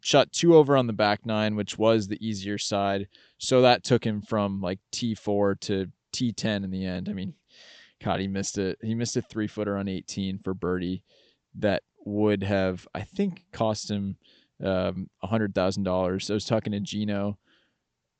shot two over on the back nine, which was the easier side. So that took him from like T four to T ten in the end. I mean, God, he missed it. He missed a three footer on eighteen for Birdie that would have I think cost him a um, hundred thousand so dollars. I was talking to Gino uh,